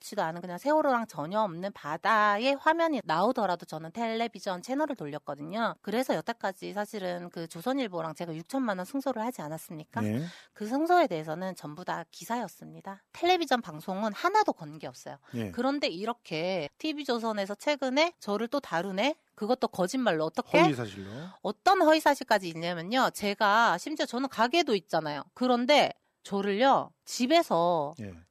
않은 그냥 세월호랑 전혀 없는 바다의 화면이 나오더라도 저는 텔레비전 채널을 돌렸거든요 그래서 여태까지 사실은 그 조선일보랑 제가 6천만원 승소를 하지 않았습니까 네. 그 승소에 대해서는 전부 다 기사였습니다 텔레비전 방송은 하나도 건게 없어요 네. 그런데 이렇게 TV조선에서 최근에 저를 또 다루네 그것도 거짓말로 어떻게? 허위 사실로? 어떤 허위 사실까지 있냐면요, 제가 심지어 저는 가게도 있잖아요. 그런데 저를요 집에서 예.